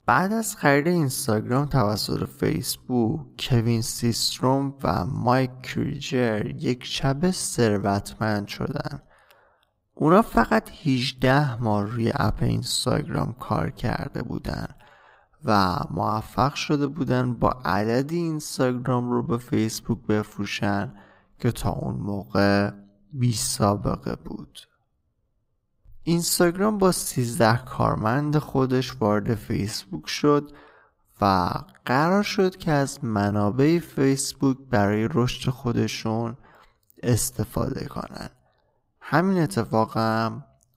بعد از خرید اینستاگرام توسط فیسبوک، کوین سیستروم و مایک کریجر یک شب ثروتمند شدند. اونا فقط 18 ماه روی اپ اینستاگرام کار کرده بودند و موفق شده بودند با عددی اینستاگرام رو به فیسبوک بفروشن که تا اون موقع بی سابقه بود. اینستاگرام با 13 کارمند خودش وارد فیسبوک شد و قرار شد که از منابع فیسبوک برای رشد خودشون استفاده کنند. همین اتفاقم هم